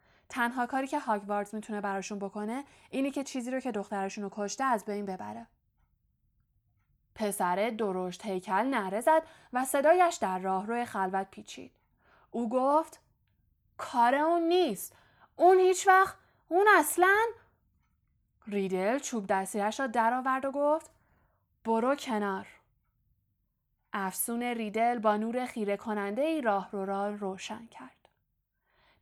تنها کاری که هاگوارتز تونه براشون بکنه اینی که چیزی رو که دخترشون رو کشته از بین ببره پسره درشت هیکل نهره زد و صدایش در راه روی خلوت پیچید او گفت کار اون نیست اون هیچ وقت اون اصلاً ریدل چوب دستیش را در آورد و گفت برو کنار. افسون ریدل با نور خیره کننده راه رو راه ای راه را روشن کرد.